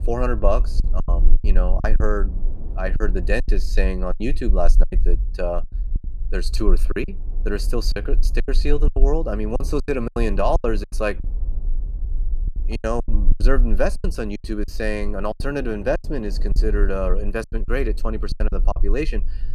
400 bucks um, you know i heard i heard the dentist saying on youtube last night that uh, there's two or three that are still sticker, sticker sealed in the world i mean once those hit a million dollars it's like you know reserved investments on youtube is saying an alternative investment is considered a investment grade at 20% of the population